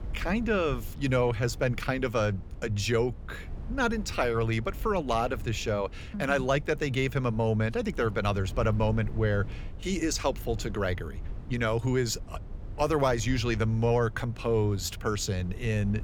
kind of, you know, has been kind of a a joke, not entirely, but for a lot of the show. Mm-hmm. And I like that they gave him a moment. I think there have been others, but a moment where he is helpful to Gregory, you know, who is otherwise usually the more composed person in